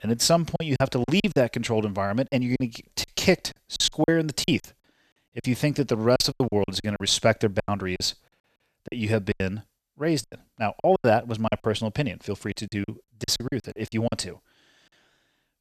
And at some point, you have to leave that controlled environment and you're going to get t- kicked square in the teeth. If you think that the rest of the world is going to respect their boundaries that you have been raised in. Now, all of that was my personal opinion. Feel free to do, disagree with it if you want to.